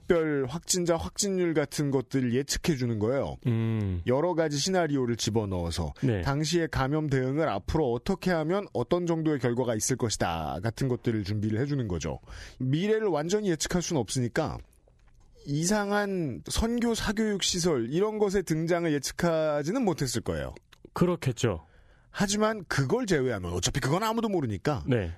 확진자 확진률 같은 것들을 예측해 주는 거예요 음. 여러 가지 시나리오를 집어넣어서 네. 당시의 감염 대응을 앞으로 어떻게 하면 어떤 정도의 결과가 있을 것이다 같은 것들을 준비를 해 주는 거죠 미래를 완전히 예측할 수는 없으니까 이상한 선교사교육시설 이런 것의 등장을 예측하지는 못했을 거예요 그렇겠죠 하지만 그걸 제외하면 어차피 그건 아무도 모르니까 네